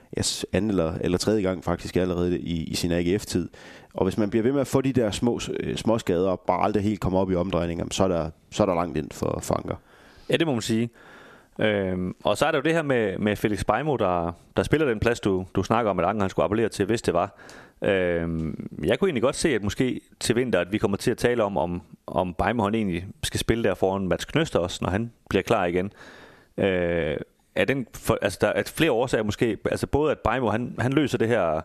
yes, anden eller, eller tredje gang faktisk allerede i, i sin AGF-tid. Og hvis man bliver ved med at få de der små, små skader, og bare aldrig helt komme op i omdrejningen, så, så er der langt ind for, for Anker. Ja, det må man sige. Øhm, og så er der jo det her med, med Felix Bejmo, der, der spiller den plads, du, du snakker om, at Han skulle appellere til, hvis det var. Øhm, jeg kunne egentlig godt se, at måske til vinter, at vi kommer til at tale om, om, om Beimo, han egentlig skal spille der foran Mats Knøster også, når han bliver klar igen. Øh, er den, for, altså, der er et flere årsager måske? Altså både at Bejmo, han, han løser det her